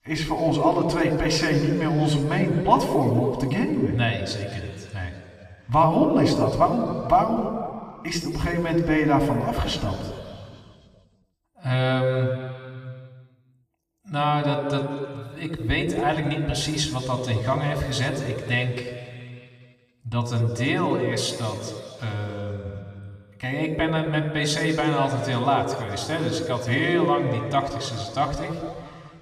is voor ons alle twee PC niet meer onze main platform om op te gamen. Nee, zeker niet. Nee. Waarom is dat? Waarom, waarom is het op een gegeven moment... Ben je daarvan afgestapt? Um... Nou, dat... dat... Ik weet eigenlijk niet precies wat dat in gang heeft gezet. Ik denk dat een deel is dat... Um... Kijk, ik ben met PC bijna altijd heel laat geweest. Hè? Dus ik had heel lang die